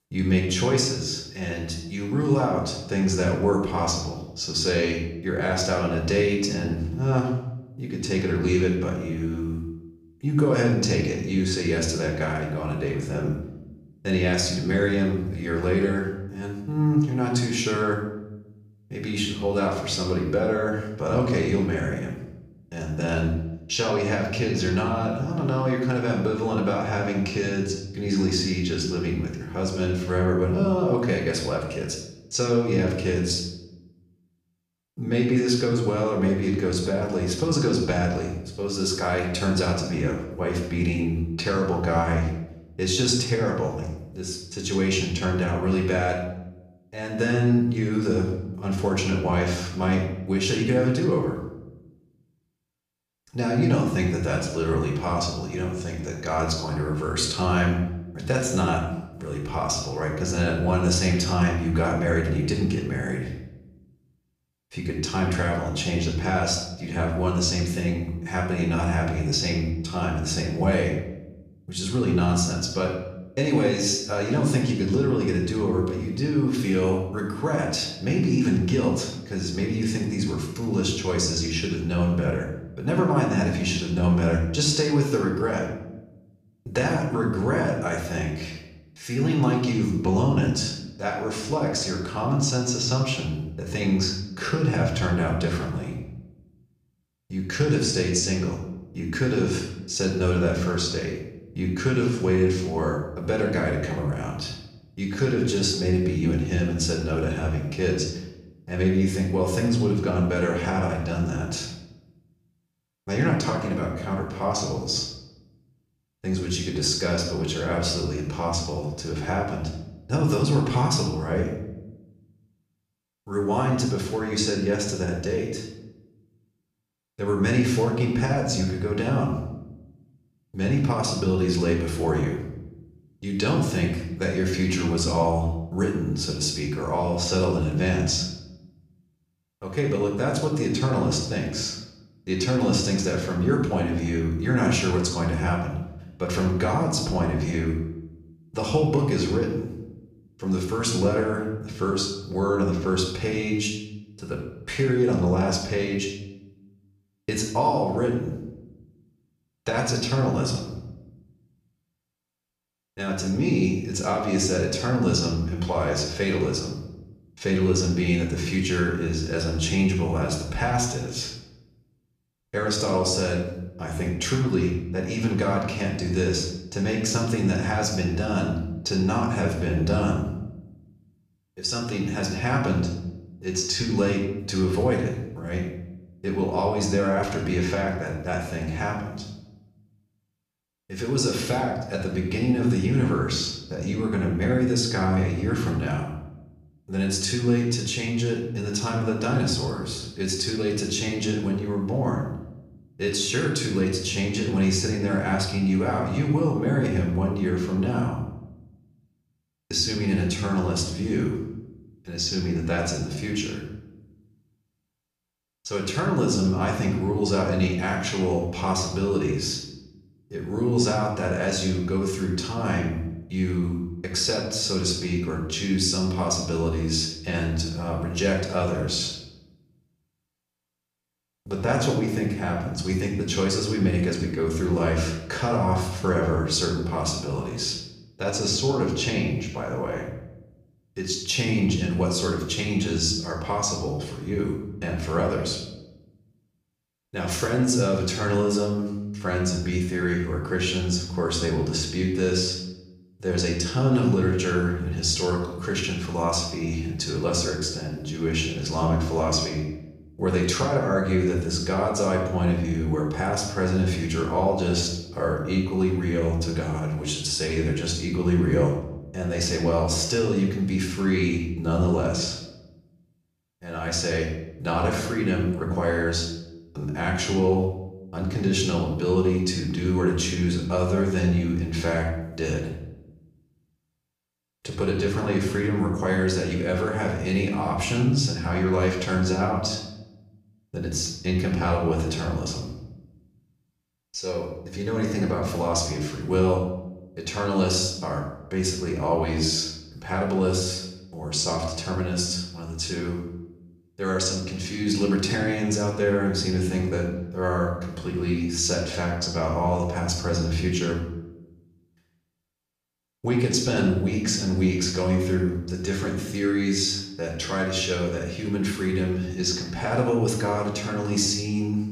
you make choices and you rule out things that were possible so say you're asked out on a date and uh, you could take it or leave it, but you you go ahead and take it. You say yes to that guy, you go on a date with him. Then he asks you to marry him a year later, and hmm, you're not too sure. Maybe you should hold out for somebody better, but okay, you'll marry him. And then shall we have kids or not? I don't know. You're kind of ambivalent about having kids. You can easily see just living with your husband forever, but oh, okay, I guess we'll have kids. So you have kids maybe this goes well or maybe it goes badly suppose it goes badly suppose this guy turns out to be a wife-beating terrible guy it's just terrible like this situation turned out really bad and then you the unfortunate wife might wish that you could have a do-over now you don't think that that's literally possible you don't think that god's going to reverse time right that's not really possible right because then at one and the same time you got married and you didn't get married if you could time travel and change the past, you'd have one, the same thing happening and not happening at the same time in the same way, which is really nonsense. But anyways, uh, you don't think you could literally get a do-over, but you do feel regret, maybe even guilt, because maybe you think these were foolish choices, you should have known better. But never mind that, if you should have known better, just stay with the regret. That regret, I think, feeling like you've blown it, that reflects your common sense assumption that things... Could have turned out differently. You could have stayed single. You could have said no to that first date. You could have waited for a better guy to come around. You could have just made it be you and him and said no to having kids. And maybe you think, well, things would have gone better had I done that. Now, you're not talking about counterpossibles, things which you could discuss, but which are absolutely impossible to have happened. No, those were possible, right? Rewind to before you said yes to that date. There were many forking paths you could go down. Many possibilities lay before you. You don't think that your future was all written, so to speak, or all settled in advance. Okay, but look, that's what the eternalist thinks. The eternalist thinks that from your point of view, you're not sure what's going to happen. But from God's point of view, the whole book is written. From the first letter, the first word on the first page, to the period on the last page, it's all written. That's eternalism. Now, to me, it's obvious that eternalism implies fatalism. Fatalism being that the future is as unchangeable as the past is. Aristotle said, I think truly, that even God can't do this to make something that has been done. To not have been done. If something has happened, it's too late to avoid it, right? It will always thereafter be a fact that that thing happened. If it was a fact at the beginning of the universe that you were going to marry this guy a year from now, then it's too late to change it in the time of the dinosaurs. It's too late to change it when you were born. It's sure too late to change it when he's sitting there asking you out. You will marry him one year from now. Assuming an eternalist view and assuming that that's in the future. So, eternalism, I think, rules out any actual possibilities. It rules out that as you go through time, you accept, so to speak, or choose some possibilities and uh, reject others. But that's what we think happens. We think the choices we make as we go through life cut off forever certain possibilities. That's a sort of change, by the way. It's change in what sort of changes are possible for you and for others. Now, friends of eternalism, friends of B theory who are Christians, of course, they will dispute this. There's a ton of literature in historical Christian philosophy, and to a lesser extent, in Jewish and Islamic philosophy. Where they try to argue that this God's eye point of view, where past, present, and future all just are equally real to God, which is to say they're just equally real, and they say, well, still you can be free nonetheless. And I say, not if freedom requires an actual unconditional ability to do or to choose other than you in fact did. To put it differently, if freedom requires that you ever have any options in how your life turns out. Then it's incompatible with eternalism. So, if you know anything about philosophy of free will, eternalists are basically always compatibilists or soft determinists, one of the two. There are some confused libertarians out there who seem to think that there are completely set facts about all the past, present, and future. We could spend weeks and weeks going through the different theories that try to show that human freedom is compatible with God eternally seeing